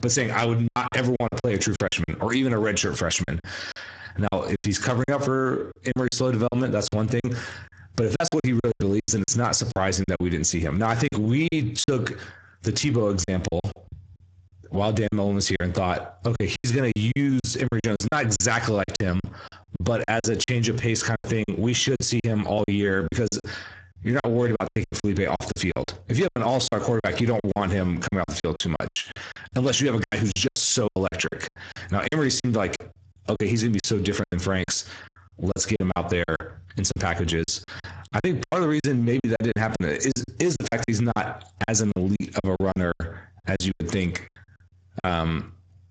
but saying, I would not ever want to play a true freshman or even a redshirt freshman. Now, if he's covering up for Emory's slow development, that's one thing. But if that's what he really believes, then it's not surprising that we didn't see him. Now, I think we took the Tebow example while Dan Mullen was here and thought, okay, he's gonna use Emory Jones, not exactly like Tim, but as a change of pace kind of thing, we should see him all year because you're not worried about taking Felipe off the field. If you have an all-star quarterback, you don't want him coming off the field too much. Unless you have a guy who's just so electric. Now, Emory seemed like, okay, he's gonna be so different than Frank's. Let's get him out there in some packages. I think part of the reason maybe that didn't happen is, is the fact that he's not as an elite of a runner as you would think, um,